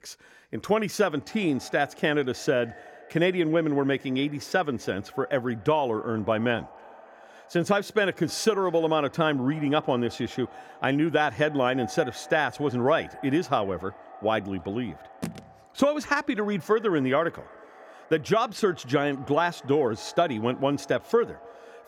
In 2017, Stats Canada said Canadian women were making 87 cents for every dollar earned by men. Since I've spent a considerable amount of time reading up on this issue, I knew that headline and set of stats wasn't right. It is, however, widely believed. So I was happy to read further in the article. The job search giant glass doors study went one step further,